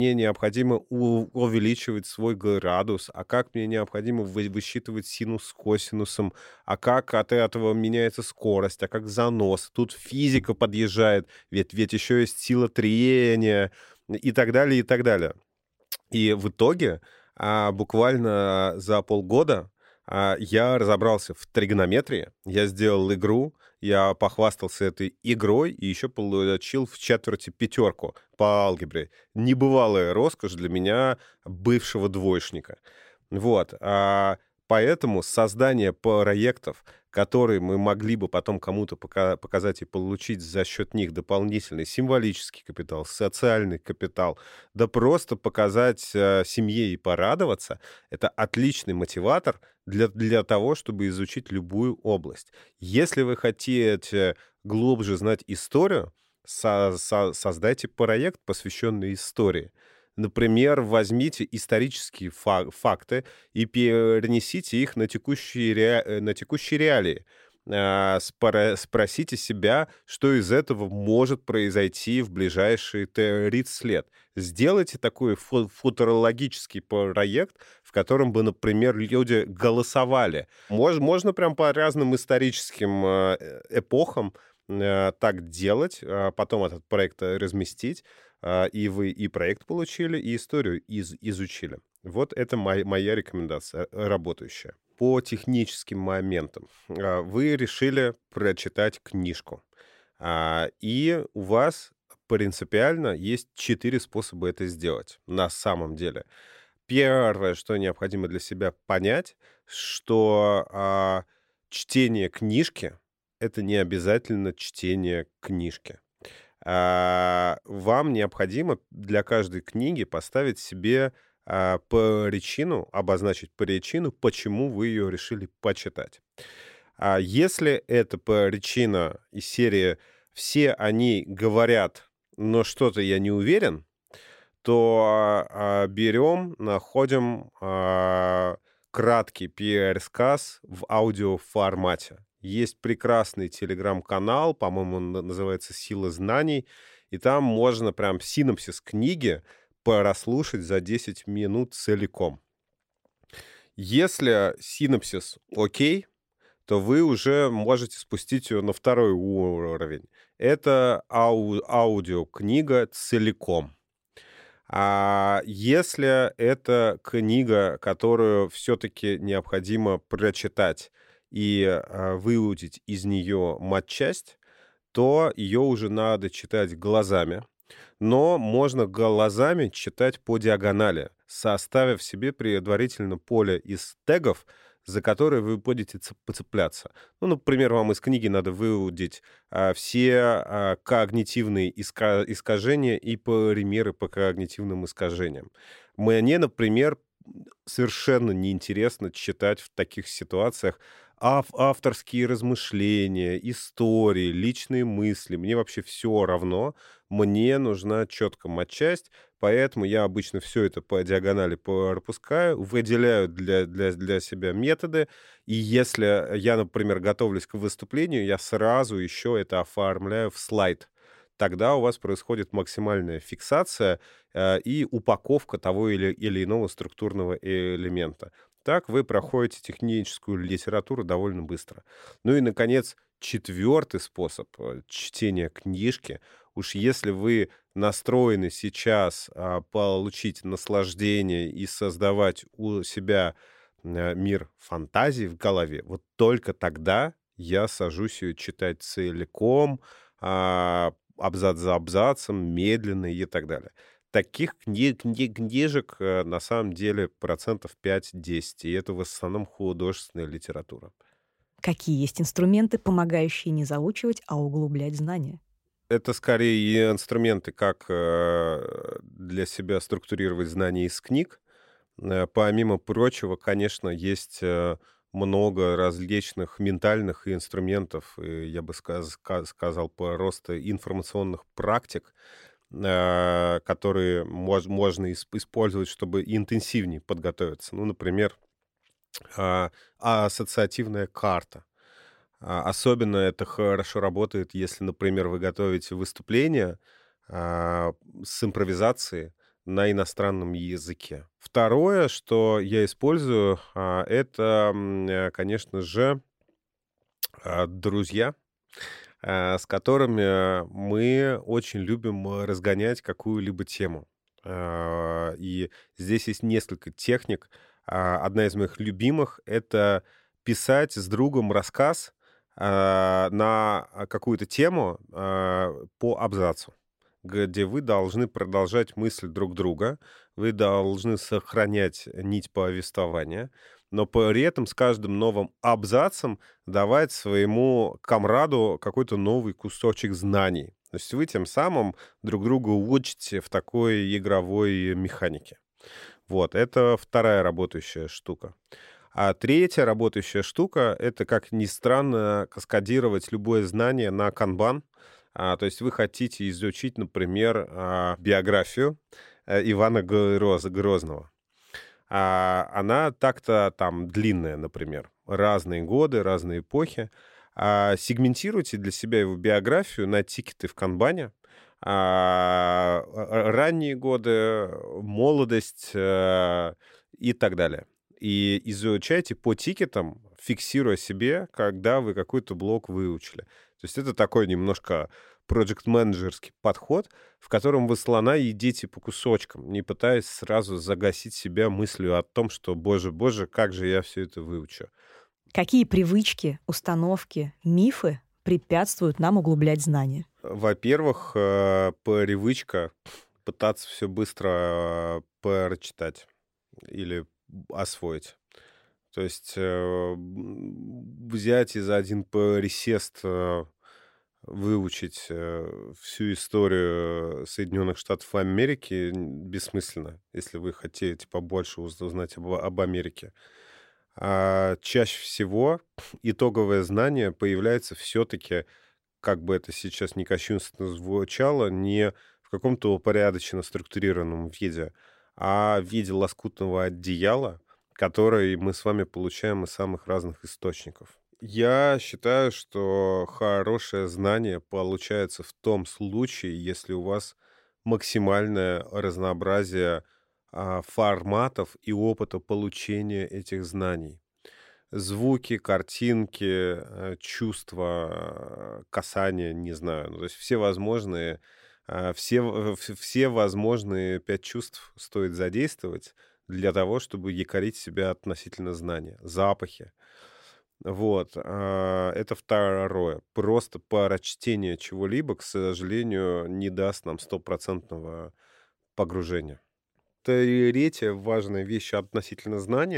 необходимо увеличивать свой градус, а как мне необходимо высчитывать синус с косинусом, а как от этого меняется скорость, а как занос. Тут физика подъезжает, ведь, ведь еще есть сила трения и так далее, и так далее. И в итоге буквально за полгода, я разобрался в тригонометрии, я сделал игру, я похвастался этой игрой и еще получил в четверти пятерку по алгебре. Небывалая роскошь для меня бывшего двоечника. Вот. Поэтому создание проектов, которые мы могли бы потом кому-то показать и получить за счет них дополнительный символический капитал, социальный капитал, да просто показать семье и порадоваться, это отличный мотиватор для, для того, чтобы изучить любую область. Если вы хотите глубже знать историю, со, со, создайте проект, посвященный истории. Например, возьмите исторические факты и перенесите их на текущие реалии. Спросите себя, что из этого может произойти в ближайшие 30 лет. Сделайте такой футурологический проект, в котором бы, например, люди голосовали. Можно прям по разным историческим эпохам так делать, потом этот проект разместить. И вы и проект получили, и историю из- изучили. Вот это моя рекомендация, работающая. По техническим моментам. Вы решили прочитать книжку. И у вас принципиально есть четыре способа это сделать. На самом деле. Первое, что необходимо для себя понять, что чтение книжки ⁇ это не обязательно чтение книжки вам необходимо для каждой книги поставить себе по причину, обозначить по причину, почему вы ее решили почитать. Если эта причина из серии «Все они говорят, но что-то я не уверен», то берем, находим краткий пересказ в аудиоформате. Есть прекрасный телеграм-канал, по-моему, он называется «Сила знаний», и там можно прям синапсис книги прослушать за 10 минут целиком. Если синапсис окей, то вы уже можете спустить ее на второй уровень. Это аудиокнига целиком. А если это книга, которую все-таки необходимо прочитать, и выудить из нее мать часть, то ее уже надо читать глазами, но можно глазами читать по диагонали, составив себе предварительно поле из тегов, за которые вы будете ц- поцепляться. Ну, например, вам из книги надо выудить а, все а, когнитивные иска- искажения и примеры по когнитивным искажениям. Мне, например, совершенно неинтересно читать в таких ситуациях авторские размышления, истории, личные мысли, мне вообще все равно, мне нужна четко матчасть, поэтому я обычно все это по диагонали пропускаю, выделяю для, для, для себя методы, и если я, например, готовлюсь к выступлению, я сразу еще это оформляю в слайд. Тогда у вас происходит максимальная фиксация и упаковка того или, или иного структурного элемента так вы проходите техническую литературу довольно быстро. Ну и, наконец, четвертый способ чтения книжки. Уж если вы настроены сейчас получить наслаждение и создавать у себя мир фантазии в голове, вот только тогда я сажусь ее читать целиком, абзац за абзацем, медленно и так далее. Таких кни- кни- книжек на самом деле процентов 5-10. И это в основном художественная литература. Какие есть инструменты, помогающие не заучивать, а углублять знания? Это скорее инструменты, как для себя структурировать знания из книг. Помимо прочего, конечно, есть много различных ментальных инструментов, я бы сказал, по росту информационных практик которые можно использовать, чтобы интенсивнее подготовиться. Ну, например, ассоциативная карта. Особенно это хорошо работает, если, например, вы готовите выступление с импровизацией на иностранном языке. Второе, что я использую, это, конечно же, друзья с которыми мы очень любим разгонять какую-либо тему. И здесь есть несколько техник. Одна из моих любимых ⁇ это писать с другом рассказ на какую-то тему по абзацу где вы должны продолжать мысль друг друга, вы должны сохранять нить повествования, но при этом с каждым новым абзацем давать своему комраду какой-то новый кусочек знаний. То есть вы тем самым друг друга учите в такой игровой механике. Вот, это вторая работающая штука. А третья работающая штука ⁇ это как ни странно каскадировать любое знание на канбан. То есть вы хотите изучить, например, биографию Ивана Грозного? Она так-то там длинная, например, разные годы, разные эпохи. Сегментируйте для себя его биографию на тикеты в канбане ранние годы, молодость и так далее. И изучайте по тикетам, фиксируя себе, когда вы какой-то блок выучили. То есть это такой немножко проект менеджерский подход, в котором вы слона идите по кусочкам, не пытаясь сразу загасить себя мыслью о том, что боже, боже, как же я все это выучу. Какие привычки, установки, мифы препятствуют нам углублять знания? Во-первых, привычка пытаться все быстро прочитать или освоить. То есть взять и за один присест выучить всю историю Соединенных Штатов Америки бессмысленно, если вы хотите побольше узнать об Америке. А чаще всего итоговое знание появляется все-таки, как бы это сейчас ни кощунственно звучало, не в каком-то упорядоченно структурированном виде а в виде лоскутного одеяла, который мы с вами получаем из самых разных источников. Я считаю, что хорошее знание получается в том случае, если у вас максимальное разнообразие форматов и опыта получения этих знаний. Звуки, картинки, чувства, касания, не знаю. То есть все возможные все, все, возможные пять чувств стоит задействовать для того, чтобы якорить себя относительно знания, запахи. Вот, это второе. Просто прочтение чего-либо, к сожалению, не даст нам стопроцентного погружения. Третья важная вещь относительно